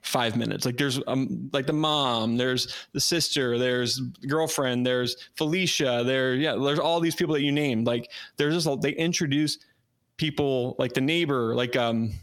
five minutes, like there's um, like the mom, there's the sister, there's girlfriend, there's Felicia, there, yeah, there's all these people that you named, like there's just they introduce people, like the neighbor, like um, I